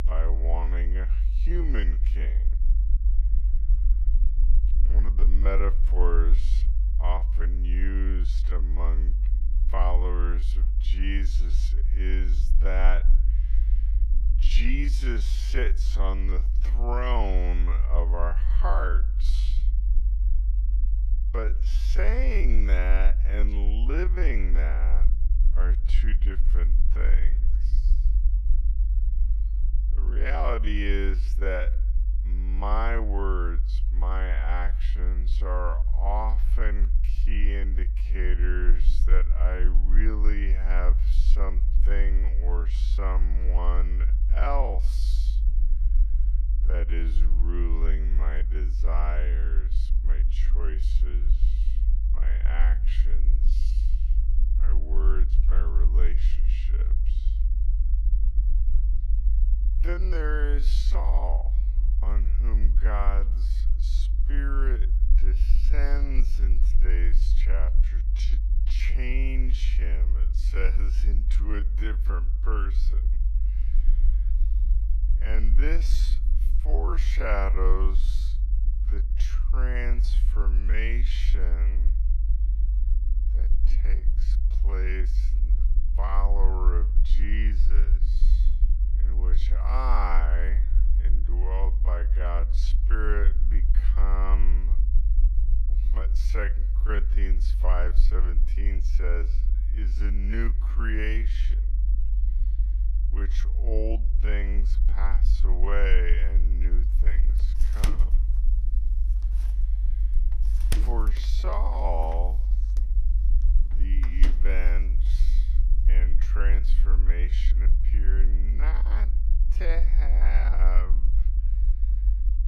by wanting a human king. One of the metaphors often used among followers of Jesus is that Jesus sits on the throne of our hearts, but saying that and living that are two different things. The reality is that. My words, my actions are often key indicators that I really have something or someone else that is ruling my desires, my choices, my actions, my words, my relationships. Then there is Saul, on whom God's Spirit descends in today's chapter to change him, it says, into a different person. And this foreshadows the transformation that takes place in the follower of Jesus, in which I, indwelled by God's spirit, become what second Corinthians 5:17 says, is a new creation, which old things pass away and new things come. For Saul, the events and transformation appear not to have